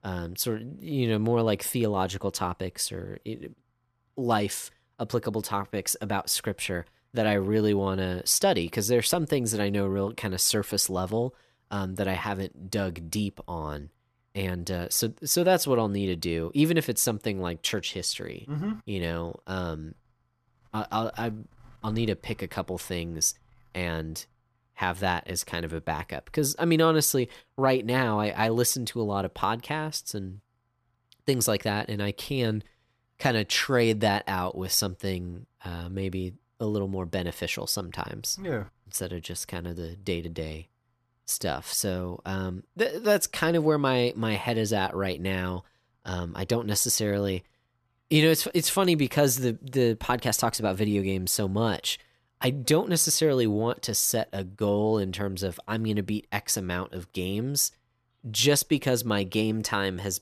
Um, sort of you know more like theological topics or life applicable topics about scripture that i really want to study because there are some things that i know real kind of surface level um, that i haven't dug deep on and uh, so so that's what i'll need to do even if it's something like church history mm-hmm. you know um, I, i'll i'll i'll need to pick a couple things and have that as kind of a backup. Because, I mean, honestly, right now I, I listen to a lot of podcasts and things like that, and I can kind of trade that out with something uh, maybe a little more beneficial sometimes yeah. instead of just kind of the day to day stuff. So um, th- that's kind of where my, my head is at right now. Um, I don't necessarily, you know, it's, it's funny because the the podcast talks about video games so much. I don't necessarily want to set a goal in terms of I'm going to beat X amount of games, just because my game time has